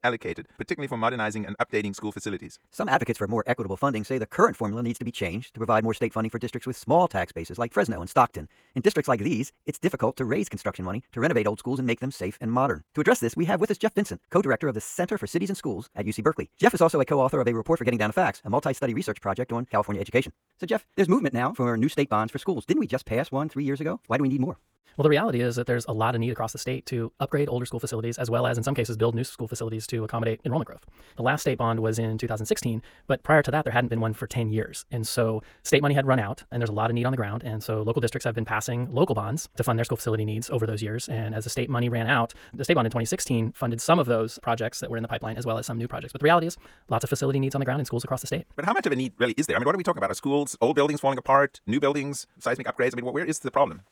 allocated, particularly for modernizing and updating school facilities. Some advocates for more equitable funding say the current formula needs to be changed to provide more state funding for districts with small tax bases like Fresno and Stockton. In districts like these, it's difficult to raise construction money to renovate old schools and make them safe and modern. To address this, we have with us Jeff Vincent, co director of the Center for Cities and Schools at UC Berkeley. Jeff is also a co author of a report for Getting Down to Facts, a multi study research project on California education. So, Jeff, there's movement now for new state bonds for schools. Didn't we just pass one three years ago? Why do we need more? Well, the reality is that there's a lot of need across the state to upgrade older school facilities, as well as in some cases build new school facilities to accommodate enrollment growth. The last state bond was in 2016. But prior to that, there hadn't been one for 10 years. And so state money had run out, and there's a lot of need on the ground. And so local districts have been passing local bonds to fund their school facility needs over those years. And as the state money ran out, the state bond in 2016 funded some of those projects that were in the pipeline, as well as some new projects. But the reality is, Lots of facility needs on the ground in schools across the state. But how much of a need really is there? I mean, what are we talking about? Are schools, old buildings falling apart, new buildings, seismic upgrades? I mean, where is the problem?